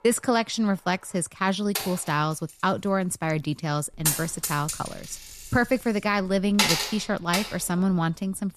this collection reflects his casually cool styles with outdoor inspired details and versatile colors. Perfect for the guy living the t shirt life or someone wanting some